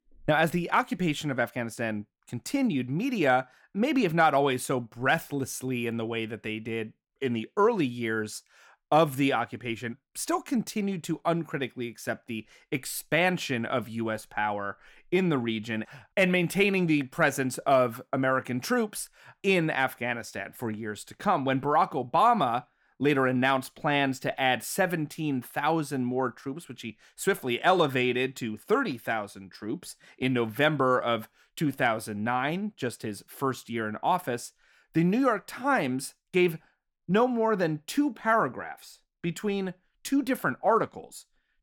Now, as the occupation of Afghanistan continued, media, maybe if not always so breathlessly in the way that they did in the early years, of the occupation still continued to uncritically accept the expansion of US power in the region and maintaining the presence of American troops in Afghanistan for years to come. When Barack Obama later announced plans to add 17,000 more troops, which he swiftly elevated to 30,000 troops in November of 2009, just his first year in office, the New York Times gave no more than two paragraphs between two different articles